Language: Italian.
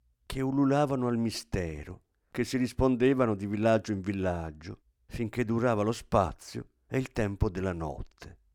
che ululavano al mistero, che si rispondevano di villaggio in villaggio, finché durava lo spazio. È il tempo della notte.